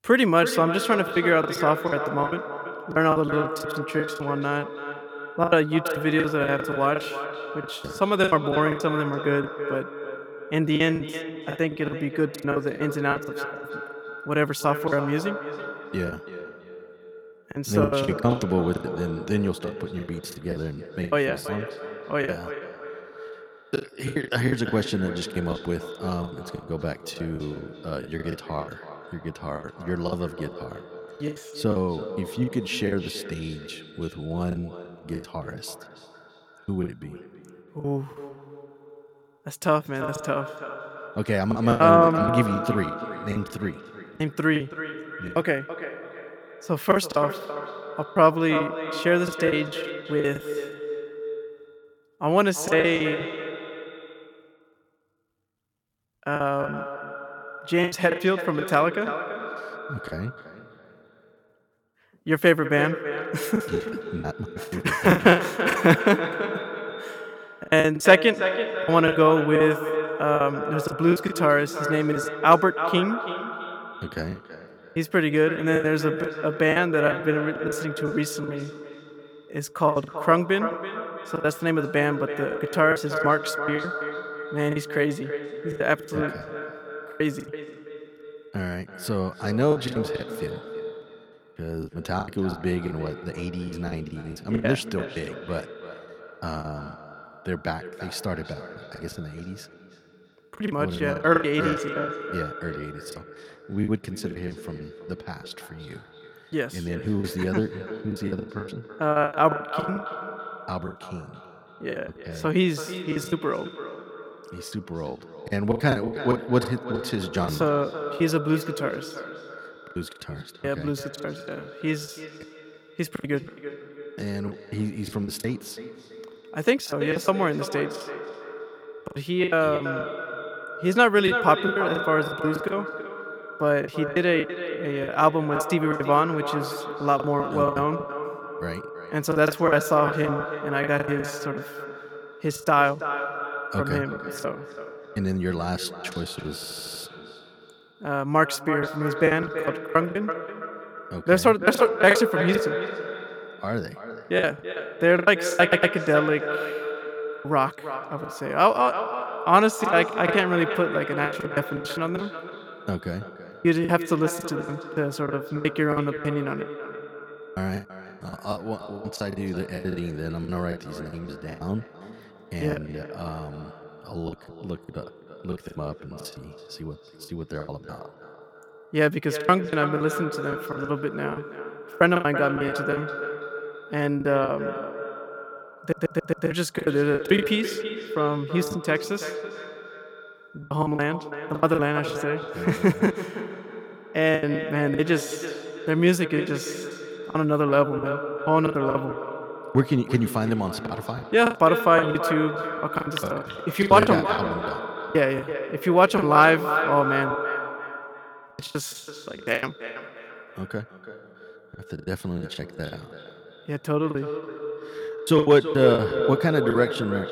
Pretty much. So I'm just trying to figure out the software at the moment, learn all the little tips and tricks and whatnot. A lot of YouTube videos that I have to watch, which yeah. some of them are boring, some of them are good, but in the end, I think it'll be good to know the ins and outs of, of whatever software I'm using. Yeah. And, and so, then once you get comfortable with it, then then you'll start putting your beats together and making oh, yeah. songs. Oh yeah, yeah. here here's a question that I just came up with. Um, it's going to go back to uh, your guitar, your guitar, your love of guitar. Yes. So if you could share the stage with one guitarist, who would it be? Ooh, that's tough, man. That's tough. Okay, I'm, I'm, I'm, um, I'm gonna give you three. Name three. Name three. Yeah. Okay. So, first off, I'll probably share the stage with, I want to say, um, James Hetfield from Metallica. Okay. Your favorite band? yeah, not my favorite band. and second, I want to go with, um, there's a blues guitarist. His name is Albert King. Okay. He's pretty good. And then there's a, a band that I've been re- listening to recently is called Krungbin. So that's the name of the band, but the guitarist is Mark Spear. Man, he's crazy. He's absolutely okay. crazy. All right. So, I know James Hetfield cuz Metallica was big in what the 80s, 90s. I mean, yeah. they're still big, but um they're back. They started back what? I guess in the 80s. Pretty much, yeah. Early 80s, yeah. yeah. Yeah, early 80s. So we would consider him from the past for you. Yes. And then who was the other, who's the other person? Uh, Albert King. Albert King. Yeah. Okay. So he's, he's super old. He's super old. And what kind of, what, what, what his, what's his genre? So he's a blues guitarist. Blues guitarist. Okay. Yeah, blues guitars. Yeah. He's, he's pretty good. And he, he's from the States? I think so. Yeah. Somewhere in the States. But he, okay. um, He's not really popular as far as the blues go, but he did a a, a album with Stevie Ray Vaughan, which is a lot more well okay. known, right? And so that's where I saw him, and I got his sort of his style from okay. him. And so, and then your last choice was uh, Mark Spear from this band called Krungbin. Okay, they're sort, of, they're sort they're actually from Houston. Are they? Yeah, they're like psychedelic rock. I would say. Oh, oh. Honestly, I, I can't really put like an actual definition on them. Okay, you have to listen to them to sort of make your own opinion on it. All right. Uh, once I do the editing, then I'm gonna write these names down, and yeah. um, I'll look at look at look them up and see see what see what they're all about. Yeah, because Krungbin, I've been listening to them for a little bit now. A Friend of mine got me into them, and um, they're just good. They're a the three piece from Houston, mm. Texas. The homeland, the motherland—I should yeah, say—and the motherland. man, they just their music is just on another level, man, whole another level. Where can you can you find them on Spotify? Yeah, Spotify, YouTube, all kinds of okay. stuff. If you so watch them, albums out. Yeah, yeah. If you watch them live, oh man, it's just like damn. Okay, I have to definitely check that out. Yeah, totally. So what uh, what kind of direction are,